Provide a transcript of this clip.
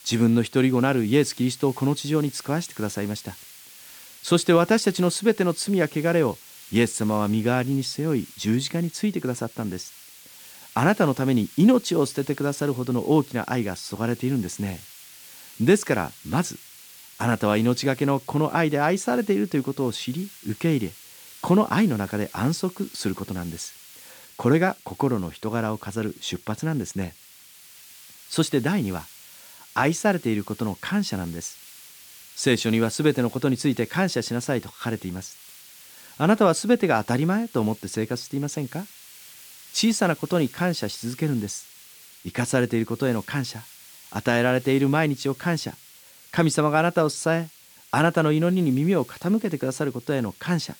自分の一人子なるイエス・キリストをこの地上に使わしてくださいました。そして私たちのすべての罪や汚れをイエス様は身代わりに背負い十字架についてくださったんです。あなたのために命を捨ててくださるほどの大きな愛が注がれているんですね。ですから、まず、あなたは命がけのこの愛で愛されているということを知り、受け入れ、この愛の中で安息することなんです。これが心の人柄を飾る出発なんですね。そして第2は、愛されていることの感謝なんです。聖書には全てのことについて感謝しなさいと書かれています。あなたは全てが当たり前と思って生活していませんか小さなことに感謝し続けるんです。生かされていることへの感謝、与えられている毎日を感謝、神様があなたを支え、あなたの祈りに耳を傾けてくださることへの感謝